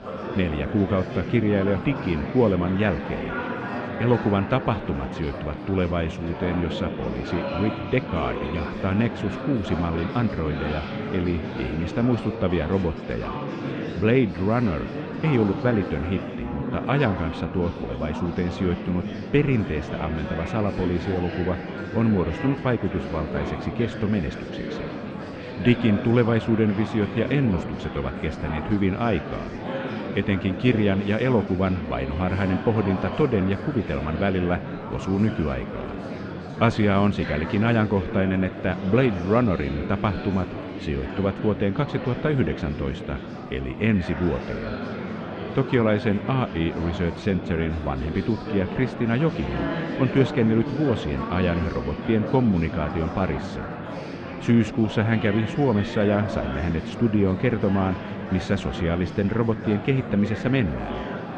neljä kuukautta kirjailija Dickin kuoleman jälkeen. Elokuvan tapahtumat sijoittuvat tulevaisuuteen, jossa poliisi Rick Deckard jahtaa Nexus 6-mallin androideja, eli ihmistä muistuttavia robotteja. Blade Runner ei ollut välitön hitti, mutta ajan kanssa tuo tulevaisuuteen sijoittunut, perinteestä ammentava salapoliisielokuva on muodostunut vaikutusvaltaiseksi kestomenestykseksi. Dikin tulevaisuuden visiot ja ennustukset ovat kestäneet hyvin aikaa. Etenkin kirjan ja elokuvan vainoharhainen pohdinta toden ja kuvitelman välillä osuu nykyaikaan. Asia on sikälikin ajankohtainen, että Blade Runnerin tapahtumat sijoittuvat vuoteen 2019 eli ensi vuoteen. Tokiolaisen AI Research Centerin vanhempi tutkija Kristina Jokinen on työskennellyt vuosien ajan robottien kommunikaation parissa. Syyskuussa hän kävi Suomessa ja saimme hänet studioon kertomaan, missä sosiaalisten robottien kehittämisessä mennään.